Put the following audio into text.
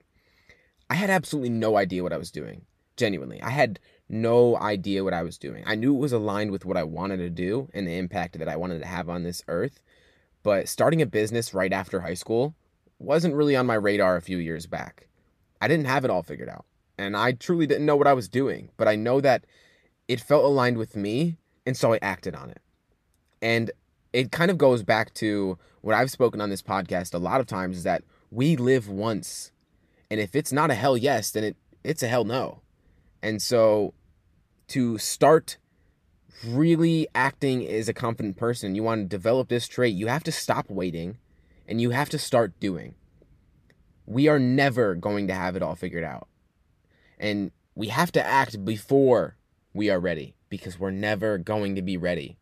I had absolutely no idea what I was doing, genuinely. I had no idea what I was doing. I knew it was aligned with what I wanted to do and the impact that I wanted to have on this earth. But starting a business right after high school wasn't really on my radar a few years back. I didn't have it all figured out. And I truly didn't know what I was doing. But I know that. It felt aligned with me, and so I acted on it. And it kind of goes back to what I've spoken on this podcast a lot of times is that we live once. And if it's not a hell yes, then it, it's a hell no. And so to start really acting as a confident person, you want to develop this trait, you have to stop waiting and you have to start doing. We are never going to have it all figured out, and we have to act before. We are ready because we're never going to be ready.